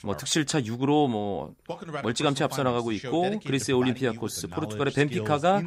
뭐 특실차 6으로 뭐멀찌감치 앞서 나가고 있고 그리스의 올림피아코스, 포르투갈의 벤피카가